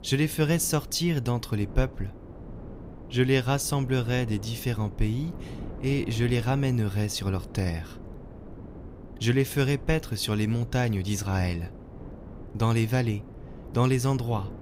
Je les ferai sortir d'entre les peuples, je les rassemblerai des différents pays, et je les ramènerai sur leurs terres. Je les ferai paître sur les montagnes d'Israël, dans les vallées, dans les endroits